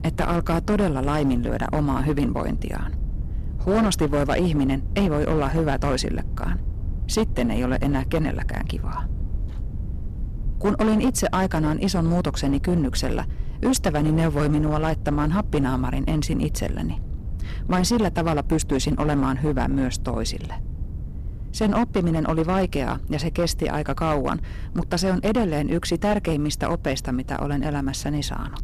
että alkaa todella laiminlyödä omaa hyvinvointiaan. Huonosti voiva ihminen ei voi olla hyvä toisillekaan. Sitten ei ole enää kenelläkään kivaa. Kun olin itse aikanaan ison muutokseni kynnyksellä, ystäväni neuvoi minua laittamaan happinaamarin ensin itselleni. Vain sillä tavalla pystyisin olemaan hyvä myös toisille. Sen oppiminen oli vaikeaa ja se kesti aika kauan, mutta se on edelleen yksi tärkeimmistä opeista, mitä olen elämässäni